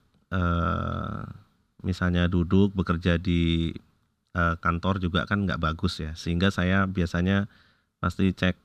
misalnya duduk bekerja di kantor juga kan nggak bagus ya sehingga saya biasanya pasti cek